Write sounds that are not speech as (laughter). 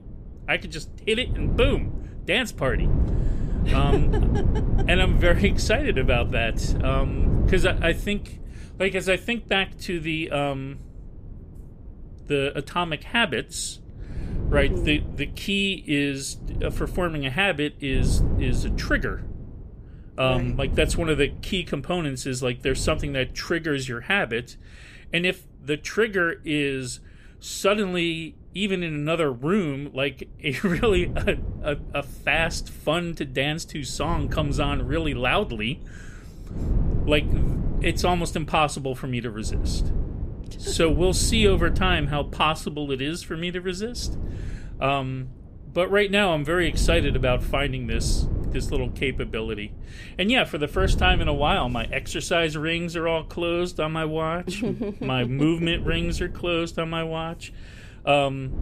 I could just hit it and boom Dance Party, Um, (laughs) and I'm very excited about that um, because I I think like as I think back to the um, the Atomic Habits. Right mm-hmm. the, the key is for forming a habit is, is a trigger. Um, right. Like that's one of the key components is like there's something that triggers your habit. And if the trigger is suddenly, even in another room, like a really a, a, a fast, fun to dance to song comes on really loudly, like it's almost impossible for me to resist. (laughs) so we'll see over time how possible it is for me to resist. Um but right now I'm very excited about finding this this little capability. And yeah, for the first time in a while my exercise rings are all closed on my watch, (laughs) my movement rings are closed on my watch. Um